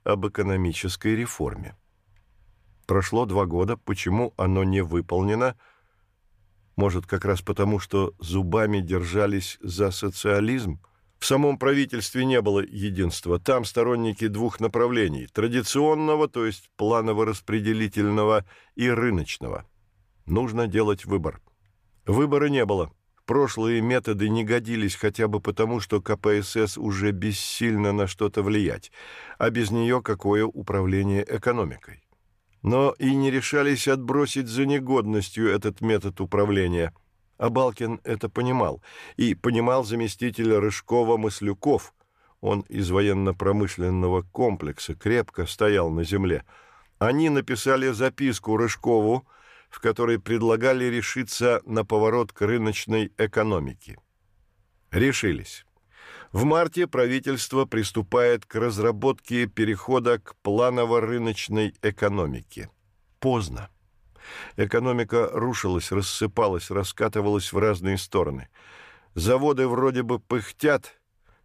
об экономической реформе. Прошло два года, почему оно не выполнено? Может как раз потому, что зубами держались за социализм. В самом правительстве не было единства. Там сторонники двух направлений традиционного, то есть планово-распределительного и рыночного. Нужно делать выбор. Выбора не было. Прошлые методы не годились хотя бы потому, что КПСС уже бессильно на что-то влиять. А без нее какое управление экономикой? Но и не решались отбросить за негодностью этот метод управления. А Балкин это понимал. И понимал заместитель Рыжкова Мыслюков. Он из военно-промышленного комплекса, крепко стоял на земле. Они написали записку Рыжкову, в которой предлагали решиться на поворот к рыночной экономике. Решились. В марте правительство приступает к разработке перехода к планово-рыночной экономике. Поздно. Экономика рушилась, рассыпалась, раскатывалась в разные стороны. Заводы вроде бы пыхтят,